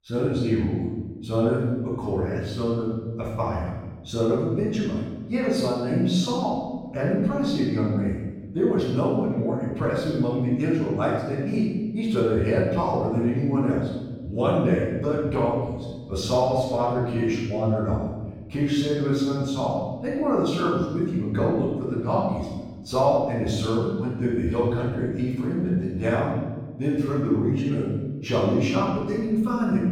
son of Zeror, son of Bakoras, son of Aphiah, son of a Benjamin. He had a son named Saul, an impressive young man. There was no one more impressive among the Israelites than he. He stood a head taller than anyone else. One day the donkeys of Saul's father Kish wandered off. Kish said to his son Saul, Take one of the servants with you and go look for the donkeys. Saul and his servant went through the hill country of Ephraim and then down, then through the region of Shalishah, but they didn't find him.